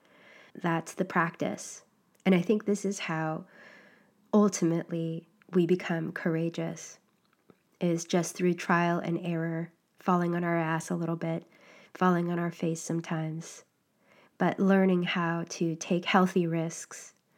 that's the practice and i think this is how ultimately we become courageous is just through trial and error falling on our ass a little bit falling on our face sometimes but learning how to take healthy risks